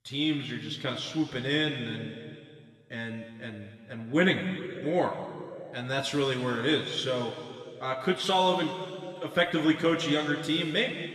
teams are just kind of swooping in and and and and winning more, and that's really where it is. So uh, could Sullivan effectively coach a younger team? Maybe.